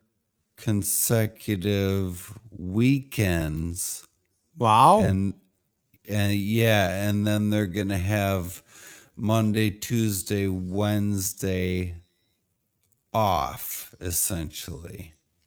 consecutive weekends wow and, and yeah and then they're going to have monday tuesday wednesday off essentially